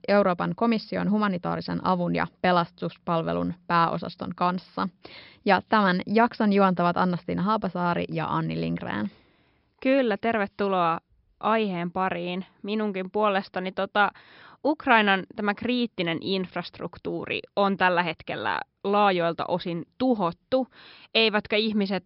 Euroopan komission humanitaarisen avun ja pelastuspalvelun pääosaston kanssa. Ja tämän jakson juontavat Annastina Haapasaari ja Anni Lindgren. Kyllä, tervetuloa aiheen pariin minunkin puolestani. Tota, Ukrainan tämä kriittinen infrastruktuuri on tällä hetkellä laajoilta osin tuhottu. Eivätkä ihmiset